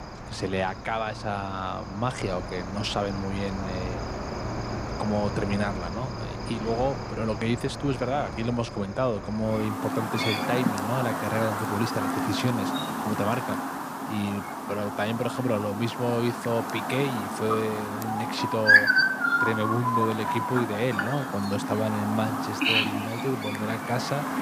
que se le acaba esa magia o que no saben muy bien eh, Cómo terminarla, ¿no? Y luego, pero lo que dices tú es verdad. Aquí lo hemos comentado. Cómo importante es el timing, ¿no? La carrera de un futbolista, las decisiones y cómo te marcan. Y pero también, por ejemplo, lo mismo hizo Piqué y fue un éxito tremebundo del equipo y de él, ¿no? Cuando estaba en el Manchester United, volver a casa,